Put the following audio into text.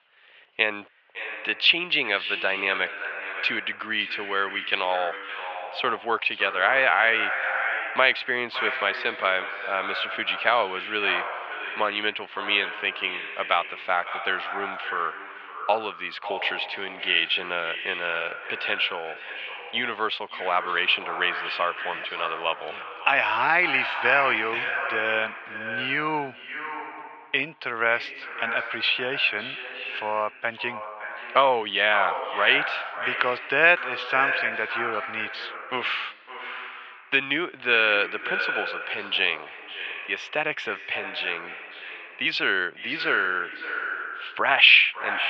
and the changing of the dynamic to a degree to where we can all sort of work together i, I my experience with my senpai uh, mr fujikawa was really monumental for me in thinking about the fact that there's room for all of these cultures to engage in a, in a potential universal collaboration to raise this art form yeah. to another level. Yeah. I highly value the new interest and appreciation for Penjing. Oh yeah, right? Because that is something that Europe needs. Oof, the new, the, the principles of Penjing the aesthetics of Pingjing, these are these are fresh and